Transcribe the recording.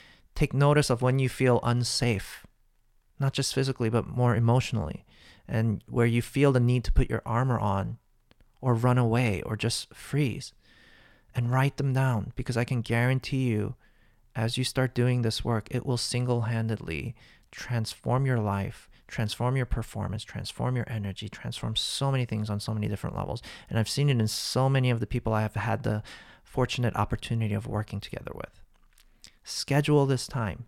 Take notice of when you feel unsafe, not just physically, but more emotionally, and where you feel the need to put your armor on or run away or just freeze and write them down because I can guarantee you, as you start doing this work, it will single handedly transform your life, transform your performance, transform your energy, transform so many things on so many different levels. And I've seen it in so many of the people I have had the fortunate opportunity of working together with. Schedule this time,